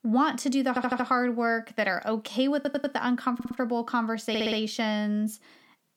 want to do the hard work, that are okay with the uncomfortable conversations,